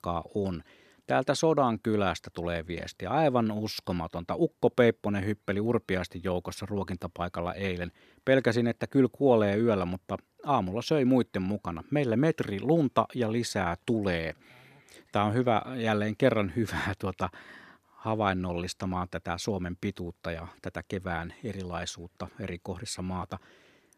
on. Täältä sodan kylästä tulee viesti. Aivan uskomatonta. Ukko Peipponen hyppeli urpiasti joukossa ruokintapaikalla eilen. Pelkäsin, että kyllä kuolee yöllä, mutta aamulla söi muiden mukana. Meille metri lunta ja lisää tulee. Tämä on hyvä, jälleen kerran hyvä tuota, havainnollistamaan tätä Suomen pituutta ja tätä kevään erilaisuutta eri kohdissa maata.